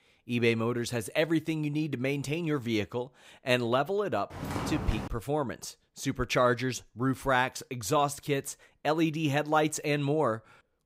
eBay Motors has everything you need to maintain your vehicle and level it up to peak performance. Superchargers, roof racks, exhaust kits, LED headlights, and more.